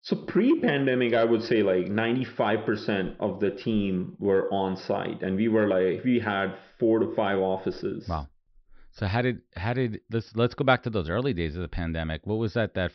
so pre-pandemic i would say like 95% of the team were on site and we were like we had four to five offices wow so how did how did this let's go back to those early days of the pandemic what was that that